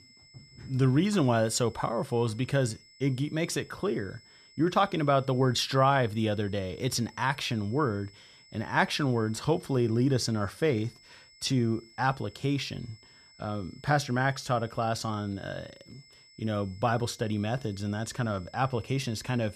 the reason why it's so powerful is because it ge- makes it clear you were talking about the word strive the other day it's an action word and action words hopefully lead us in our faith to application um, pastor max taught a class on uh, you know bible study methods and that's kind of application is kind of